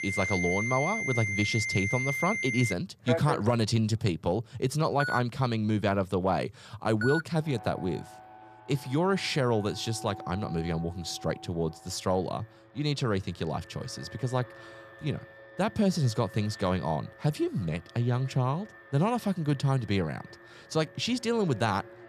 is like a lawnmower with like vicious teeth on the front. It isn't. You can't run it into people. It's not like I'm coming, move out of the way. I will caveat that with if you're a Cheryl that's just like, I'm not moving, I'm walking straight towards the stroller, you need to rethink your life choices because, like, you know, that person has got things going on. Have you met a young child? They're not a fucking good time to be around. So, like, she's dealing with that.